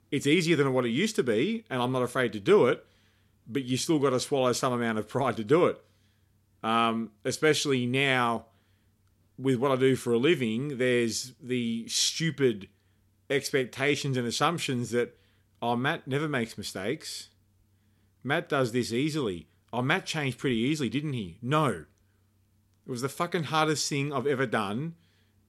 It's easier than what it used to be, and I'm not afraid to do it, but you still got to swallow some amount of pride to do it. Um, especially now with what I do for a living, there's the stupid expectations and assumptions that, oh, Matt never makes mistakes. Matt does this easily. Oh, Matt changed pretty easily, didn't he? No. It was the fucking hardest thing I've ever done,